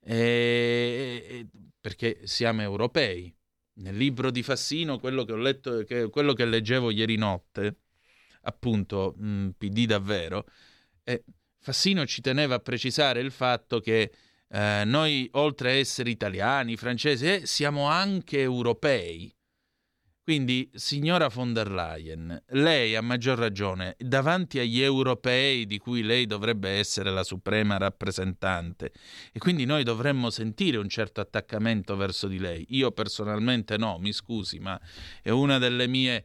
e... perché siamo europei nel libro di Fassino quello che, ho letto, che, quello che leggevo ieri notte appunto mh, PD davvero e Fassino ci teneva a precisare il fatto che Uh, noi oltre a essere italiani, francesi, eh, siamo anche europei. Quindi, signora von der Leyen, lei ha maggior ragione davanti agli europei di cui lei dovrebbe essere la suprema rappresentante e quindi noi dovremmo sentire un certo attaccamento verso di lei. Io personalmente no, mi scusi, ma è, una delle mie,